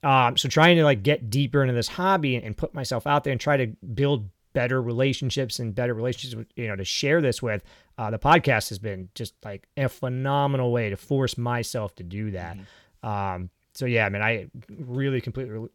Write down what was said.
um, so trying to like get deeper into this hobby and, and put myself out there and try to build better relationships and better relationships with, you know to share this with uh, the podcast has been just like a phenomenal way to force myself to do that mm-hmm. um so yeah I mean I really completely